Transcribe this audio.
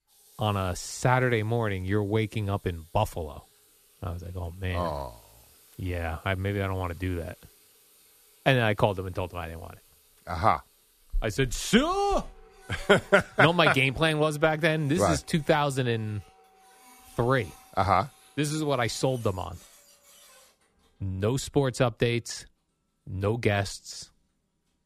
on a Saturday morning, you're waking up in Buffalo. I was like, Oh, man. Oh. Yeah. I, maybe I don't want to do that. And then I called them and told them I didn't want it. Uh-huh. I said, Sure. you know what my game plan was back then? This right. is two thousand and three. Uh huh. This is what I sold them on. No sports updates, no guests.